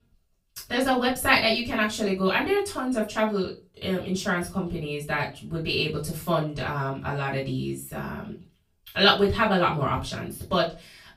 there's a website that you can actually go, and there are tons of travel um, insurance companies that will be able to fund um, a lot of these, um, a lot would have a lot more options. But